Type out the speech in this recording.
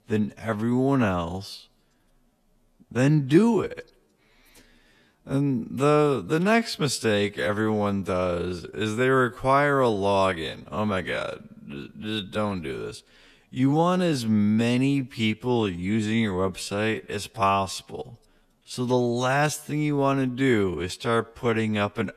than everyone else? Then do it and the, the next mistake everyone does is they require a login oh my god just, just don't do this you want as many people using your website as possible so the last thing you want to do is start putting up an